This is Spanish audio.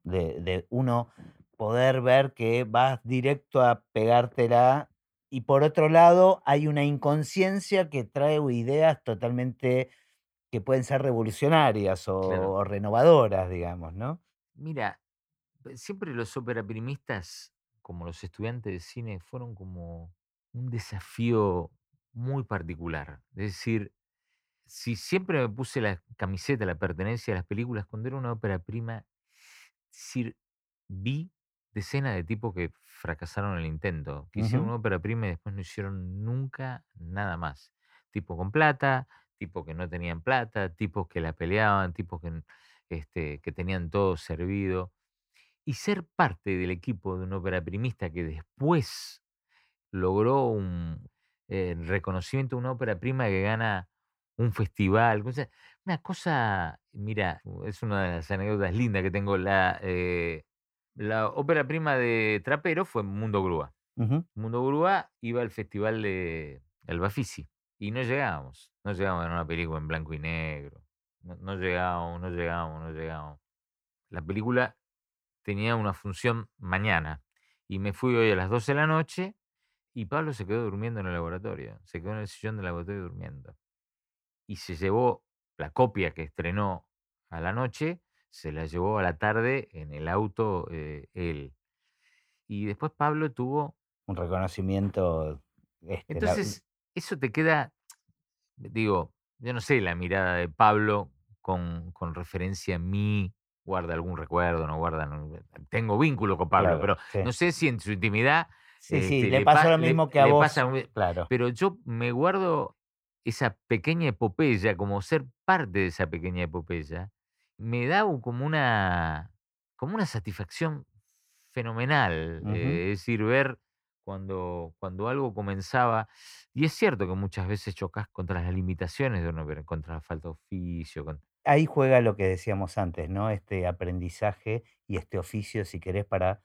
de, de uno poder ver que vas directo a pegártela, y por otro lado, hay una inconsciencia que trae ideas totalmente que pueden ser revolucionarias o, claro. o renovadoras, digamos, ¿no? Mira, siempre los operaprimistas como los estudiantes de cine fueron como un desafío muy particular. Es decir, si siempre me puse la camiseta, la pertenencia a las películas, cuando era una ópera prima, decir, vi decenas de tipos que fracasaron el intento, que hicieron uh-huh. una ópera prima y después no hicieron nunca nada más. Tipo con plata, tipo que no tenían plata, tipos que la peleaban, tipos que, este, que tenían todo servido. Y ser parte del equipo de una ópera primista que después logró un eh, reconocimiento de una ópera prima que gana un festival. O sea, una cosa, mira, es una de las anécdotas lindas que tengo. La, eh, la ópera prima de Trapero fue Mundo Grúa. Uh-huh. Mundo Grúa iba al festival de El Bafisi. Y no llegábamos. No llegábamos en una película en blanco y negro. No llegábamos, no llegábamos, no llegábamos. No la película tenía una función mañana y me fui hoy a las 12 de la noche y Pablo se quedó durmiendo en el laboratorio, se quedó en el sillón del laboratorio durmiendo. Y se llevó la copia que estrenó a la noche, se la llevó a la tarde en el auto eh, él. Y después Pablo tuvo... Un reconocimiento. Este Entonces, la... eso te queda, digo, yo no sé, la mirada de Pablo con, con referencia a mí. Guarda algún recuerdo, no guarda. ¿no? Tengo vínculo con Pablo, claro, pero sí. no sé si en su intimidad. Sí, este, sí, le, le pasa pa- lo mismo le, que a vos. Un... Claro. Pero yo me guardo esa pequeña epopeya, como ser parte de esa pequeña epopeya, me da como una, como una satisfacción fenomenal. Uh-huh. Eh, es decir, ver cuando, cuando algo comenzaba. Y es cierto que muchas veces chocas contra las limitaciones de uno, contra la falta de oficio, contra Ahí juega lo que decíamos antes, ¿no? Este aprendizaje y este oficio, si querés, para